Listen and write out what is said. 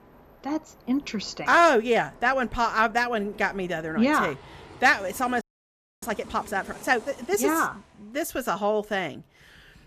that's interesting. Oh yeah, that one pop. Uh, that one got me the other night yeah. too. That it's almost like it pops up from. So th- this yeah. is, this was a whole thing.